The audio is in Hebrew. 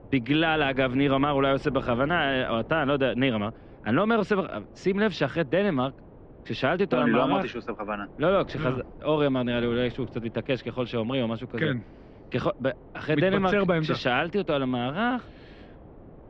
בגלל אגב ניר אמר אולי עושה בכוונה או אתה אני לא יודע ניר אמר. אני לא אומר עושה בכוונה, שים לב שאחרי דנמרק, כששאלתי אותו אני למערך, לא אמרתי שהוא עושה בכוונה, לא לא כשחז... לא. אורי אמר נראה לי אולי שהוא קצת מתעקש ככל שאומרים או משהו כזה, כן, אחרי דנמרק, כששאלתי אותו על המערך,